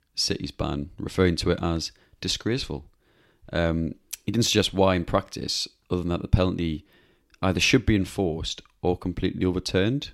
City's ban, referring to it as disgraceful. Um, he didn't suggest why in practice, other than that the penalty either should be enforced or completely overturned,